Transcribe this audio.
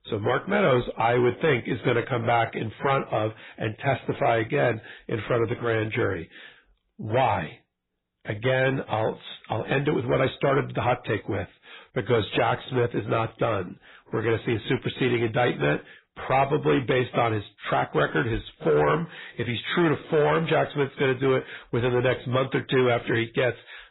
So, Mark Meadows, I would think, is going to come back in front of and testify again in front of the grand jury. Why? again I'll, I'll end it with what i started the hot take with because jack smith is not done we're going to see a superseding indictment probably based on his track record his form if he's true to form jack smith's going to do it within the next month or two after he gets